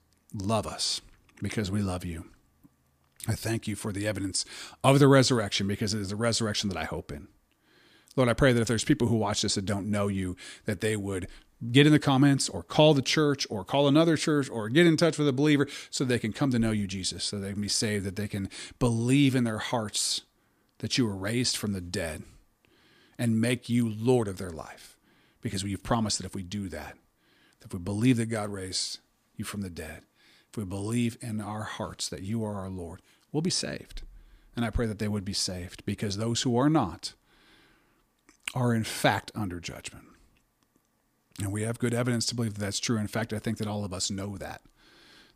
love us because we love you. I thank you for the evidence of the resurrection because it is a resurrection that I hope in. Lord, I pray that if there's people who watch this that don't know you, that they would. Get in the comments or call the church or call another church or get in touch with a believer so they can come to know you, Jesus, so they can be saved, that they can believe in their hearts that you were raised from the dead and make you Lord of their life. Because we've promised that if we do that, that if we believe that God raised you from the dead, if we believe in our hearts that you are our Lord, we'll be saved. And I pray that they would be saved because those who are not are in fact under judgment. And we have good evidence to believe that that's true. In fact, I think that all of us know that